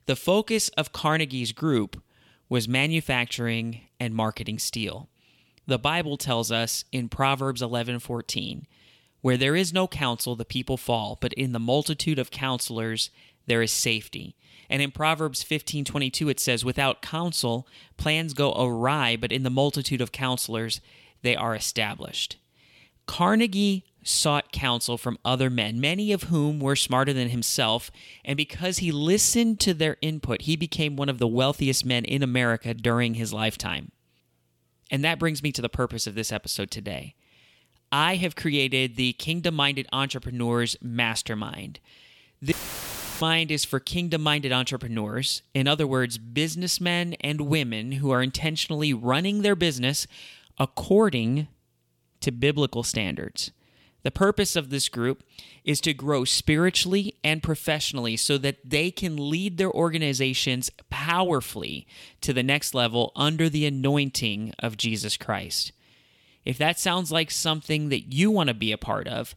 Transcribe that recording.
The focus of Carnegie's group was manufacturing and marketing steel. The Bible tells us in proverbs eleven fourteen, where there is no counsel the people fall but in the multitude of counselors there is safety and in proverbs 15:22 it says without counsel plans go awry but in the multitude of counselors they are established carnegie sought counsel from other men many of whom were smarter than himself and because he listened to their input he became one of the wealthiest men in america during his lifetime and that brings me to the purpose of this episode today I have created the Kingdom Minded Entrepreneurs Mastermind. This mastermind is for kingdom minded entrepreneurs, in other words, businessmen and women who are intentionally running their business according to biblical standards. The purpose of this group is to grow spiritually and professionally so that they can lead their organizations powerfully to the next level under the anointing of Jesus Christ. If that sounds like something that you want to be a part of,